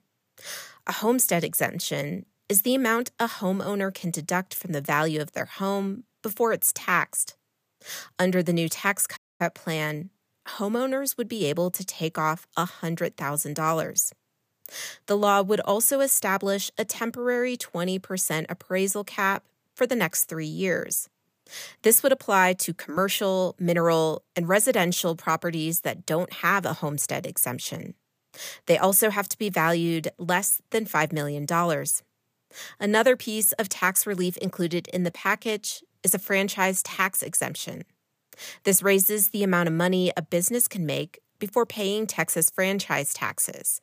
A homestead exemption is the amount a homeowner can deduct from the value of their home before it's taxed. Under the new tax cut plan, homeowners would be able to take off $100,000. The law would also establish a temporary 20% appraisal cap for the next 3 years. This would apply to commercial, mineral, and residential properties that don't have a homestead exemption. They also have to be valued less than $5 million. Another piece of tax relief included in the package is a franchise tax exemption. This raises the amount of money a business can make before paying Texas franchise taxes